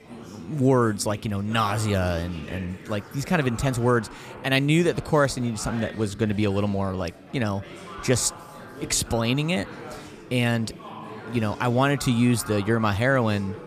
words, like you know, nausea and and like these kind of intense words, and I knew that the chorus needed something that was going to be a little more like you know, just Explaining it, and you know, I wanted to use the you're my heroin,